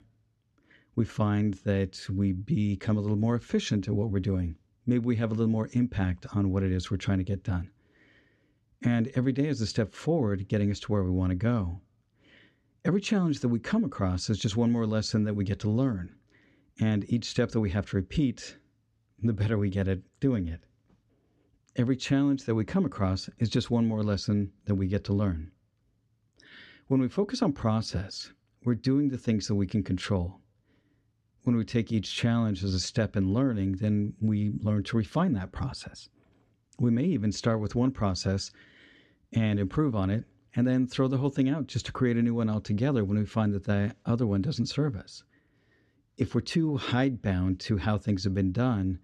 We find that we become a little more efficient at what we're doing. Maybe we have a little more impact on what it is we're trying to get done. And every day is a step forward getting us to where we want to go. Every challenge that we come across is just one more lesson that we get to learn. And each step that we have to repeat, the better we get at doing it. Every challenge that we come across is just one more lesson that we get to learn. When we focus on process, we're doing the things that we can control. When we take each challenge as a step in learning, then we learn to refine that process. We may even start with one process and improve on it, and then throw the whole thing out just to create a new one altogether when we find that the other one doesn't serve us. If we're too hidebound to how things have been done,